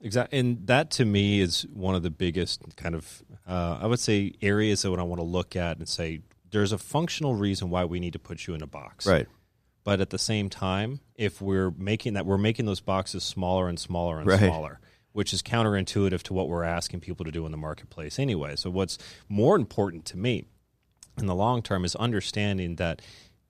exactly and that to me is one of the biggest kind of uh, i would say areas that i want to look at and say there's a functional reason why we need to put you in a box right but at the same time if we're making that we're making those boxes smaller and smaller and right. smaller which is counterintuitive to what we're asking people to do in the marketplace anyway so what's more important to me in the long term is understanding that